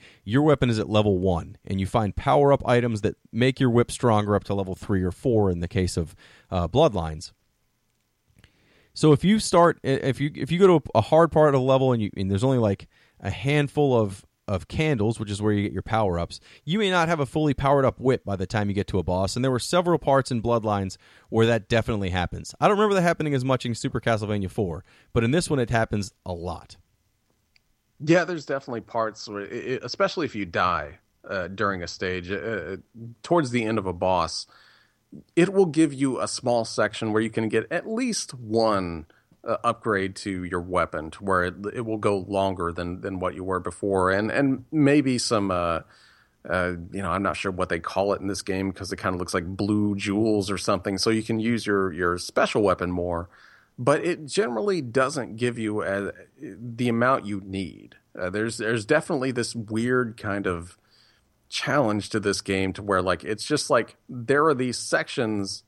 your weapon is at level 1 and you find power up items that make your whip stronger up to level 3 or 4 in the case of uh, bloodlines so if you start if you if you go to a hard part of a level and, you, and there's only like a handful of of candles, which is where you get your power ups. You may not have a fully powered up whip by the time you get to a boss, and there were several parts in Bloodlines where that definitely happens. I don't remember that happening as much in Super Castlevania four but in this one, it happens a lot. Yeah, there's definitely parts where, it, especially if you die uh, during a stage, uh, towards the end of a boss, it will give you a small section where you can get at least one. Uh, upgrade to your weapon to where it it will go longer than than what you were before and and maybe some uh uh you know I'm not sure what they call it in this game cuz it kind of looks like blue jewels or something so you can use your your special weapon more but it generally doesn't give you a, the amount you need uh, there's there's definitely this weird kind of challenge to this game to where like it's just like there are these sections